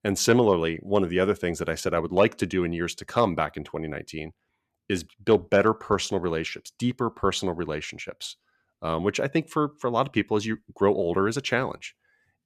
and similarly one of the other things that i said i would like to do in years to come back in 2019 is build better personal relationships deeper personal relationships um, which i think for, for a lot of people as you grow older is a challenge